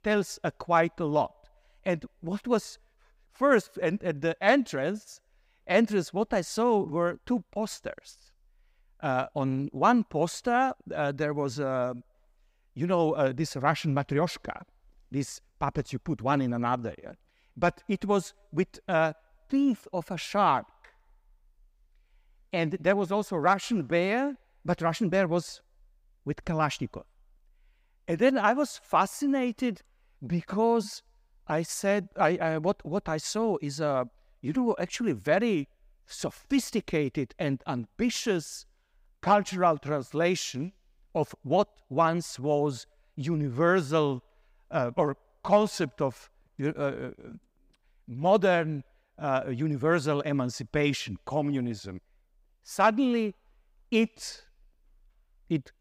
tells a quite a lot. And what was first and at the entrance, entrance, what I saw were two posters. Uh, on one poster, uh, there was a, you know uh, this Russian matryoshka, these puppets you put one in another. But it was with a teeth of a shark. And there was also Russian bear, but Russian bear was with Kalashnikov. And then I was fascinated because I said, I, I, what, "What I saw is a, you know, actually very sophisticated and ambitious cultural translation of what once was universal uh, or concept of uh, modern uh, universal emancipation, communism." Suddenly, it, it